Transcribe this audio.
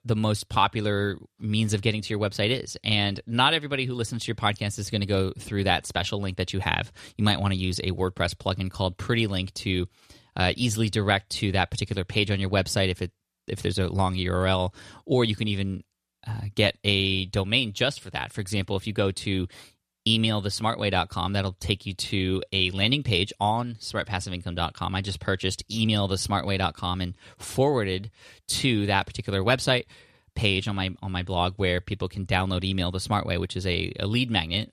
the most popular means of getting to your website is. And not everybody who listens to your podcast is going to go through that special link that you have. You might want to use a WordPress plugin called Pretty Link to uh, easily direct to that particular page on your website. If it if there's a long URL, or you can even uh, get a domain just for that. For example, if you go to emailthesmartway.com, that'll take you to a landing page on smartpassiveincome.com. I just purchased emailthesmartway.com and forwarded to that particular website page on my, on my blog where people can download Email the Smart Way, which is a, a lead magnet,